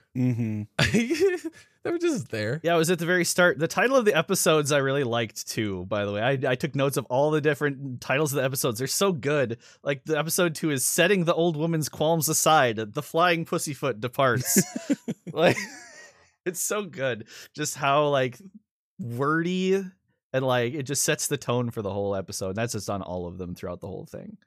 Mm-hmm. that was just there. Yeah, it was at the very start. The title of the episodes I really liked too, by the way. I, I took notes of all the different titles of the episodes. They're so good. Like the episode two is Setting the Old Woman's Qualms Aside, The Flying Pussyfoot Departs. like it's so good. Just how like wordy. And like it just sets the tone for the whole episode. That's just on all of them throughout the whole thing.